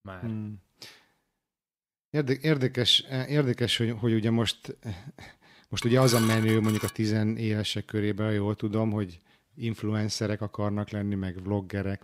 már. Hmm. Érdekes, érdekes, hogy, hogy ugye most, most ugye az a menő mondjuk a tizen élesek körében, jól tudom, hogy influencerek akarnak lenni, meg vloggerek,